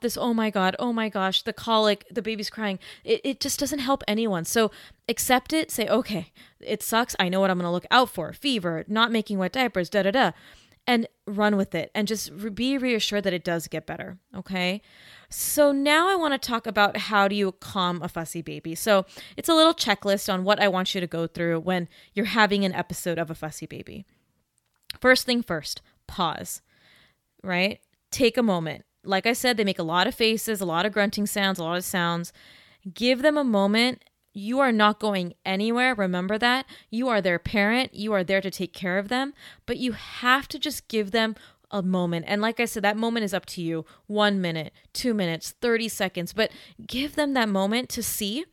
this. Oh my god, oh my gosh, the colic, the baby's crying. It, it just doesn't help anyone. So accept it, say, okay, it sucks. I know what I'm gonna look out for fever, not making wet diapers, da da da, and run with it and just re- be reassured that it does get better. Okay. So now I wanna talk about how do you calm a fussy baby. So it's a little checklist on what I want you to go through when you're having an episode of a fussy baby. First thing first, pause. Right? Take a moment. Like I said, they make a lot of faces, a lot of grunting sounds, a lot of sounds. Give them a moment. You are not going anywhere. Remember that. You are their parent. You are there to take care of them, but you have to just give them a moment. And like I said, that moment is up to you one minute, two minutes, 30 seconds. But give them that moment to see